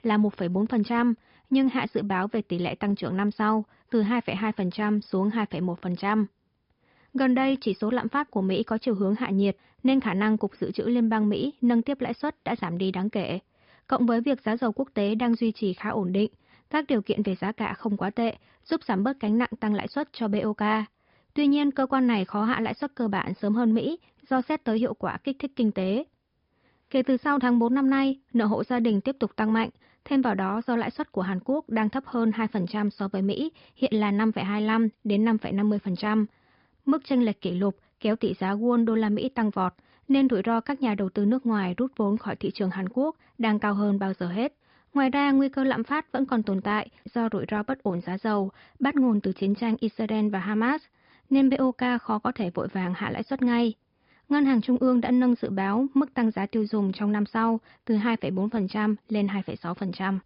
là 1,4%, nhưng hạ dự báo về tỷ lệ tăng trưởng năm sau từ 2,2% xuống 2,1%. Gần đây, chỉ số lạm phát của Mỹ có chiều hướng hạ nhiệt, nên khả năng Cục Dự trữ Liên bang Mỹ nâng tiếp lãi suất đã giảm đi đáng kể. Cộng với việc giá dầu quốc tế đang duy trì khá ổn định, các điều kiện về giá cả không quá tệ giúp giảm bớt cánh nặng tăng lãi suất cho BOK. Tuy nhiên, cơ quan này khó hạ lãi suất cơ bản sớm hơn Mỹ do xét tới hiệu quả kích thích kinh tế. Kể từ sau tháng 4 năm nay, nợ hộ gia đình tiếp tục tăng mạnh, thêm vào đó do lãi suất của Hàn Quốc đang thấp hơn 2% so với Mỹ, hiện là 5,25 đến 5,50%. Mức chênh lệch kỷ lục kéo tỷ giá won đô la Mỹ tăng vọt, nên rủi ro các nhà đầu tư nước ngoài rút vốn khỏi thị trường Hàn Quốc đang cao hơn bao giờ hết. Ngoài ra, nguy cơ lạm phát vẫn còn tồn tại do rủi ro bất ổn giá dầu, bắt nguồn từ chiến tranh Israel và Hamas nên BOK khó có thể vội vàng hạ lãi suất ngay. Ngân hàng Trung ương đã nâng dự báo mức tăng giá tiêu dùng trong năm sau từ 2,4% lên